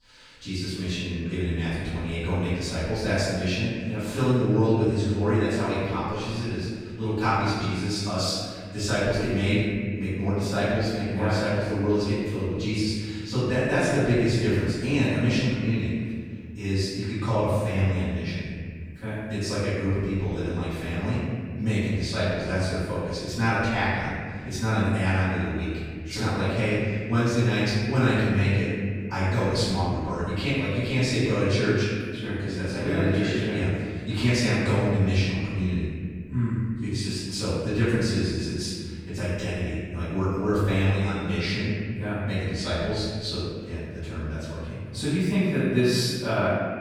Jesus' mission and given in Matthew 28. Go and make disciples. That's the mission. Yep. Filling the world with his glory. That's how he accomplishes it, as little copies of Jesus, us disciples get made. Make more disciples, make more yeah. disciples. The world is getting filled with Jesus. So that, that's the biggest difference. And a missional community is you could call it a family on mission. Okay. It's like a group of people living like family making disciples. That's their focus. It's not a tack on. It's not an add on to their week. Sure. It's not like, hey, Wednesday nights, when I can make it, I go to small group. Or you can't like you can't say go to church. Sure. Because that's identity church, issue. Yeah. yeah. You can't say I'm going to missional community. Hmm. It's just so the difference is, is it's it's identity. You know, like we're, we're a family on mission, yeah, making disciples. So yeah, the term that's where it came from. So do you think that this